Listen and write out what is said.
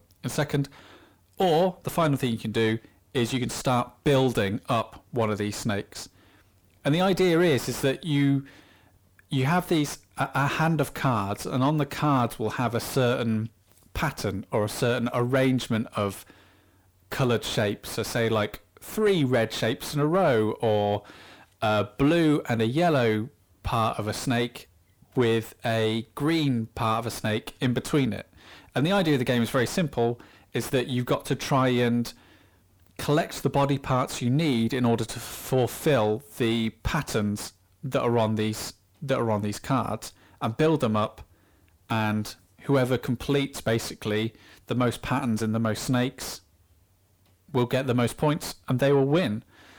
in a second or the final thing you can do is you can start building up one of these snakes and the idea is is that you you have these a hand of cards and on the cards will have a certain pattern or a certain arrangement of colored shapes so say like three red shapes in a row or a blue and a yellow part of a snake with a green part of a snake in between it. And the idea of the game is very simple is that you've got to try and collect the body parts you need in order to fulfill the patterns that are on these that are on these cards and build them up and whoever completes basically the most patterns and the most snakes will get the most points and they will win.